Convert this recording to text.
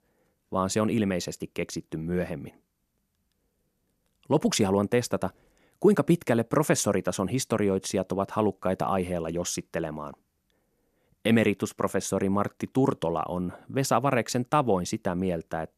vaan se on ilmeisesti keksitty myöhemmin. Lopuksi haluan testata, kuinka pitkälle professoritason historioitsijat ovat halukkaita aiheella jossittelemaan. Emeritusprofessori Martti Turtola on Vesa Vareksen tavoin sitä mieltä,